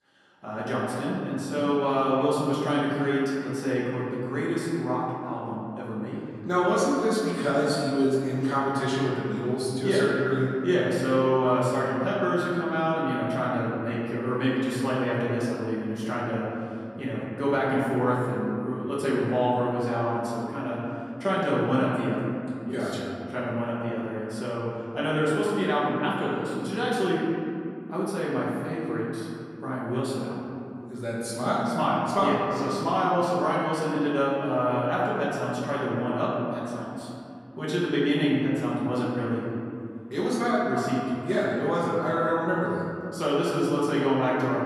Johnston. And so, uh, Wilson was trying to create, let's say, quote, the greatest rock album ever made. Now, wasn't this because he was in competition with the Beatles to yeah. a certain degree? Yeah. So, uh, Sergeant Peppers had come out and, you know, trying to make, or maybe just slightly after this, I believe, and he was trying to you know, go back and forth and re, let's say revolver was out. And so kind of trying to one up the other, yes. gotcha. trying to one up the other. And so I know there was supposed to be an album after this, which is actually, I would say my favorite Brian Wilson album. Is that smile? Smile. smile. Yeah. Okay. So smile. So Brian Wilson ended up, uh, after pet sounds tried to one up pet sounds, which at the beginning pet sounds wasn't really, it was not received. Yeah, it wasn't. I, I remember that. So this is, let's say going back to our